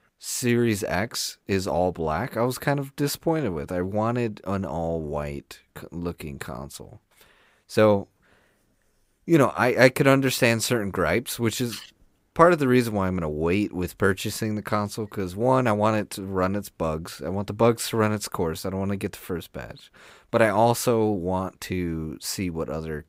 Series X is all black, I was kind of disappointed with. I wanted an all white looking console. So, you know I, I could understand certain gripes which is part of the reason why i'm going to wait with purchasing the console because one i want it to run its bugs i want the bugs to run its course i don't want to get the first batch but i also want to see what other